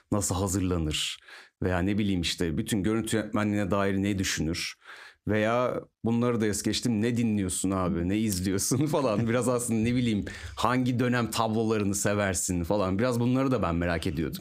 nasıl hazırlanır veya ne bileyim işte bütün görüntü yönetmenliğine dair ne düşünür veya bunları da es geçtim ne dinliyorsun abi ne izliyorsun falan biraz aslında ne bileyim hangi dönem tablolarını seversin falan biraz bunları da ben merak